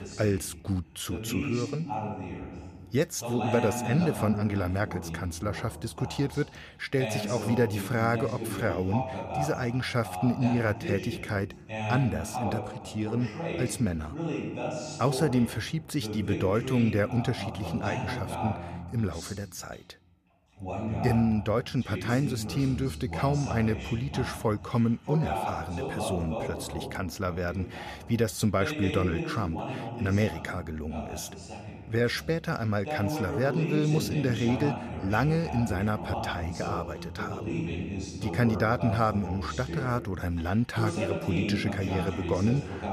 als gut zuzuhören? Jetzt, wo über das Ende von Angela Merkels Kanzlerschaft diskutiert wird, stellt sich auch wieder die Frage, ob Frauen diese Eigenschaften in ihrer Tätigkeit Anders interpretieren als Männer. Außerdem verschiebt sich die Bedeutung der unterschiedlichen Eigenschaften im Laufe der Zeit. Im deutschen Parteiensystem dürfte kaum eine politisch vollkommen unerfahrene Person plötzlich Kanzler werden, wie das zum Beispiel Donald Trump in Amerika gelungen ist. Wer später einmal Kanzler werden will, muss in der Regel lange in seiner Partei gearbeitet haben. Die Kandidaten haben im Stadtrat oder im Landtag ihre politische Karriere begonnen